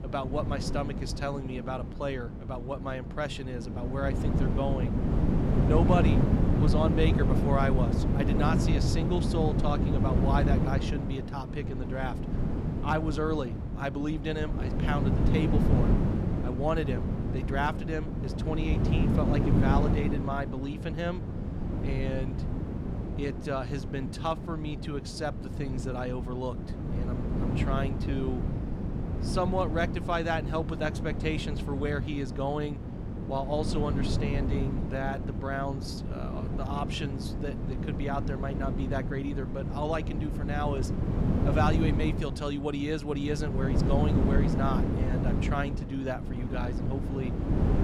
about what my stomach is telling me about a player, about what my impression is, about where I think they're going. Nobody was on Baker before I was. I did not see a single soul talking about why that guy shouldn't be a top pick in the draft. I was early. I believed in him. I pounded the table for him. I wanted him they drafted him his 2018 felt like it validated my belief in him and it uh, has been tough for me to accept the things that i overlooked and i'm i'm trying to somewhat rectify that and help with expectations for where he is going while also understanding that the browns uh, the options that, that could be out there might not be that great either but all i can do for now is Evaluate Mayfield tell you what he is, what he isn't, where he's going, and where he's not. and I'm trying to do that for you guys and hopefully